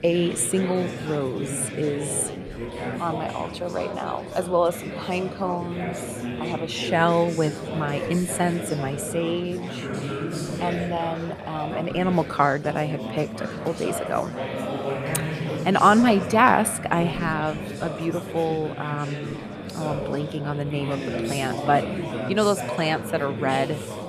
a single rose is on my altar right now, as well as some pine cones. I have a shell with my incense and my sage, and then um, an animal card that I had picked a couple days ago. And on my desk, I have a beautiful. um, Oh, I'm blanking on the name of the plant, but you know, those plants that are red